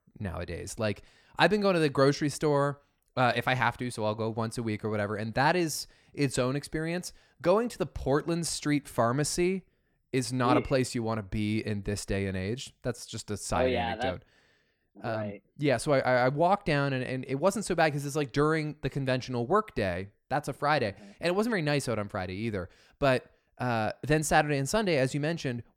nowadays. Like I've been going to the grocery store. Uh, if I have to, so I'll go once a week or whatever. And that is its own experience. Going to the Portland Street pharmacy is not yeah. a place you want to be in this day and age. That's just a side oh, yeah, anecdote. That, um, right. Yeah. So I, I walked down, and, and it wasn't so bad because it's like during the conventional work day, that's a Friday. And it wasn't very nice out on Friday either. But. Uh, then saturday and sunday as you mentioned